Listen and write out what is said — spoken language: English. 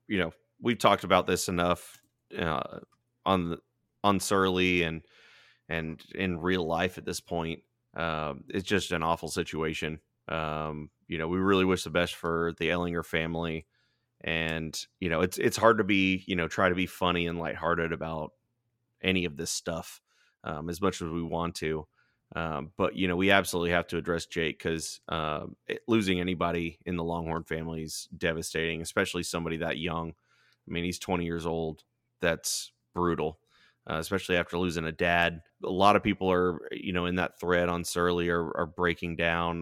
you know we've talked about this enough uh, on the on surly and and in real life at this point um uh, it's just an awful situation um you know, we really wish the best for the Ellinger family, and you know, it's it's hard to be you know try to be funny and lighthearted about any of this stuff, um, as much as we want to, um, but you know, we absolutely have to address Jake because uh, losing anybody in the Longhorn family is devastating, especially somebody that young. I mean, he's twenty years old. That's brutal. Uh, especially after losing a dad, a lot of people are, you know, in that thread on surly are breaking down.